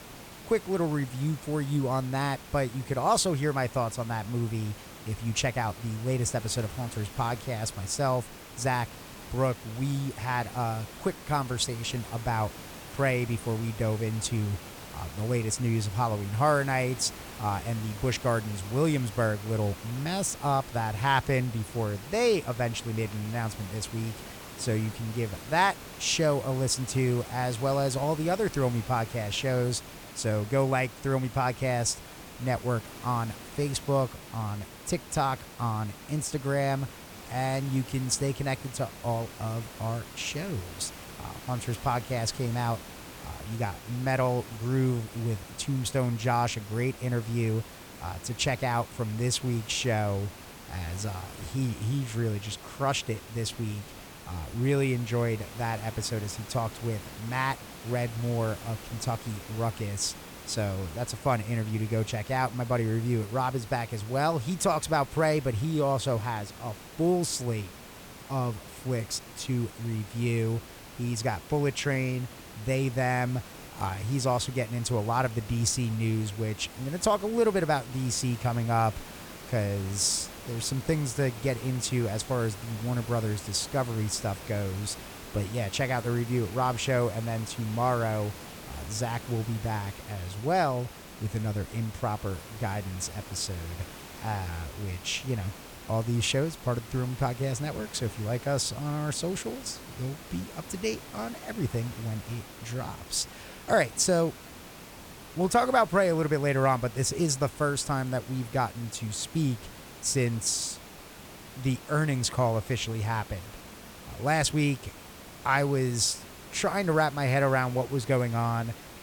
Quick little review for you on that, but you could also hear my thoughts on that movie if you check out the latest episode of Haunters podcast. Myself, Zach, Brooke, we had a quick conversation about Prey before we dove into uh, the latest news of Halloween Horror Nights uh, and the Bush Gardens Williamsburg little mess up that happened before they eventually made an announcement this week. So you can give that show a listen to, as well as all the other Throw Me podcast shows. So, go like Thrill Me Podcast Network on Facebook, on TikTok, on Instagram, and you can stay connected to all of our shows. Uh, Hunter's Podcast came out. Uh, you got Metal Groove with Tombstone Josh, a great interview uh, to check out from this week's show. As uh, he he's really just crushed it this week. Uh, really enjoyed that episode as he talked with Matt Redmore of Kentucky Ruckus. So that's a fun interview to go check out. My buddy, Review it, Rob, is back as well. He talks about Prey, but he also has a full slate of flicks to review. He's got Bullet Train, They, Them. Uh, he's also getting into a lot of the DC news, which I'm going to talk a little bit about DC coming up because. There's some things to get into as far as the Warner Brothers Discovery stuff goes, but yeah, check out the review at Rob Show, and then tomorrow uh, Zach will be back as well with another Improper Guidance episode. Uh, which you know, all these shows part of the Through Podcast Network, so if you like us on our socials, you'll be up to date on everything when it drops. All right, so we'll talk about Prey a little bit later on, but this is the first time that we've gotten to speak. Since the earnings call officially happened uh, last week, I was trying to wrap my head around what was going on